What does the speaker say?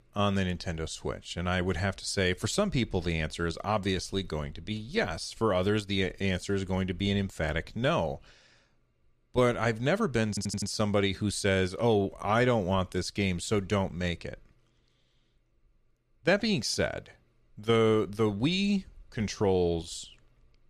On the Nintendo Switch. And I would have to say for some people the answer is obviously going to be yes. For others, the answer is going to be an emphatic no. But I've never been somebody who says, Oh, I don't want this game, so don't make it. That being said, the the Wii controls,